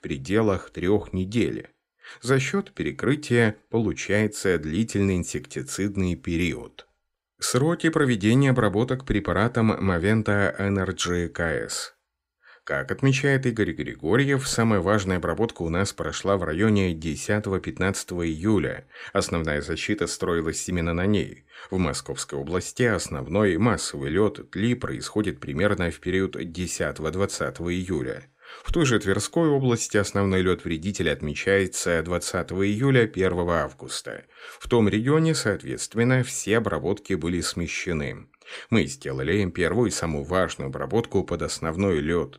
пределах трех недель. За счет перекрытия получается длительный инсектицидный период. Сроки проведения обработок препаратом «Мовента Энерджи КС». Как отмечает Игорь Григорьев, самая важная обработка у нас прошла в районе 10-15 июля. Основная защита строилась именно на ней. В Московской области основной массовый лед «Тли» происходит примерно в период 10-20 июля. В той же Тверской области основной лед вредителя отмечается 20 июля-1 августа. В том регионе, соответственно, все обработки были смещены. Мы сделали им первую и самую важную обработку под основной